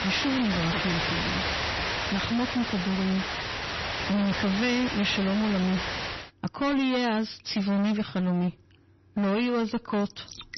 ושוב נברח מהטילים, נחמוק מכדורים. אני מקווה לשלום עולמי, הכל יהיה אז צבעוני וחלומי. לא יהיו אזעקות,